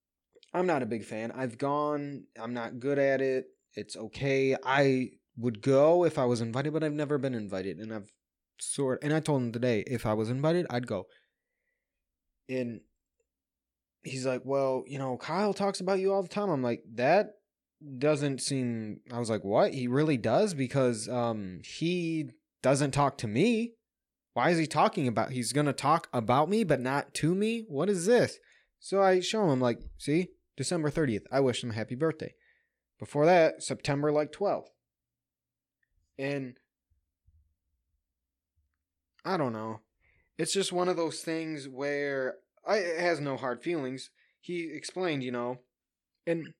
I'm not a big fan. I've gone. I'm not good at it. It's okay. I would go if I was invited, but I've never been invited. And I've sort and I told him today if I was invited, I'd go. And he's like, well, you know, Kyle talks about you all the time. I'm like that doesn't seem i was like what he really does because um he doesn't talk to me why is he talking about he's gonna talk about me but not to me what is this so i show him like see december 30th i wish him a happy birthday before that september like 12th and i don't know it's just one of those things where i it has no hard feelings he explained you know and